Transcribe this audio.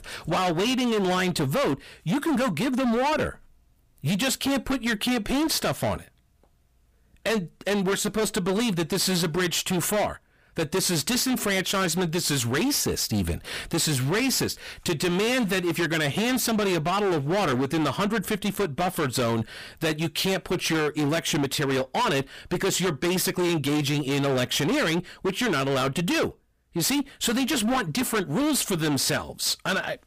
while waiting in line to vote, you can go give them water. You just can't put your campaign stuff on it. And and we're supposed to believe that this is a bridge too far. That this is disenfranchisement. This is racist, even. This is racist to demand that if you're going to hand somebody a bottle of water within the 150 foot buffer zone, that you can't put your election material on it because you're basically engaging in electioneering, which you're not allowed to do. You see? So they just want different rules for themselves. And I,